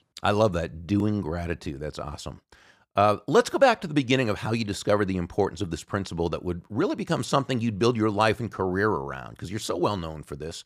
I love that. Doing gratitude. That's awesome. Uh, let's go back to the beginning of how you discovered the importance of this principle that would really become something you'd build your life and career around, because you're so well known for this.